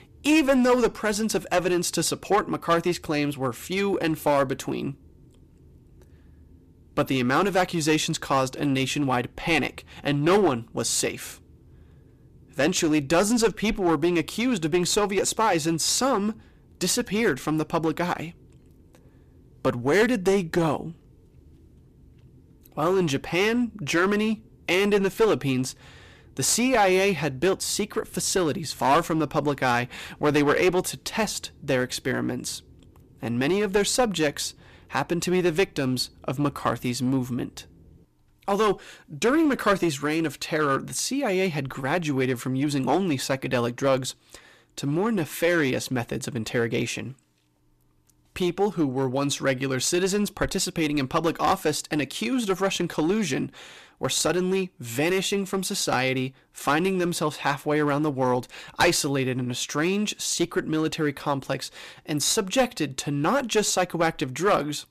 even though the presence of evidence to support McCarthy's claims were few and far between. But the amount of accusations caused a nationwide panic, and no one was safe. Eventually, dozens of people were being accused of being Soviet spies, and some disappeared from the public eye. But where did they go? Well, in Japan, Germany, and in the Philippines, the CIA had built secret facilities far from the public eye where they were able to test their experiments. And many of their subjects happened to be the victims of McCarthy's movement. Although, during McCarthy's reign of terror, the CIA had graduated from using only psychedelic drugs to more nefarious methods of interrogation. People who were once regular citizens participating in public office and accused of Russian collusion were suddenly vanishing from society, finding themselves halfway around the world, isolated in a strange secret military complex, and subjected to not just psychoactive drugs,